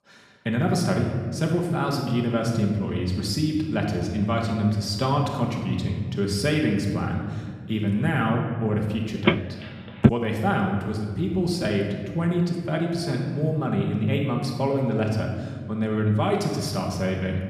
In another study, several thousand university employees received letters inviting them to start contributing to a savings plan, even now or at a future date. What they found was that people saved 20 to 30% more money in the eight months following the letter when they were invited to start saving